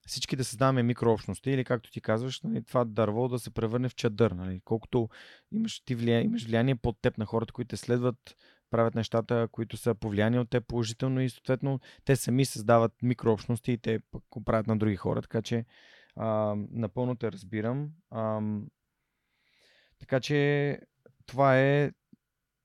Всички да създаваме микрообщности или, както ти казваш, това дърво да се превърне в чадър. Нали? Колкото имаш, ти влияние, имаш влияние под теб на хората, които следват, правят нещата, които са повлияни от те положително и съответно те сами създават микрообщности и те го правят на други хора. Така че а, напълно те разбирам. А, така че това е,